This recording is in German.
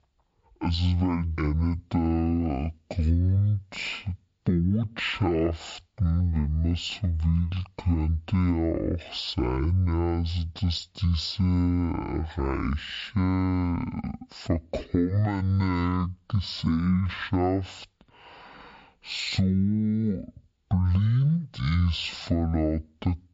Also, weil eine der Grundbotschaften, wenn man so will, könnte ja auch sein, ja, also dass diese reiche, verkommene Gesellschaft so blind ist vor lauter